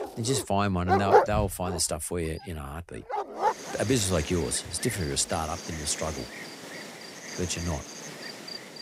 and just find one and they they'll find this stuff for you in you know, a heartbeat a business like yours it's different for your startup than your struggle yeah. Yeah. but you're not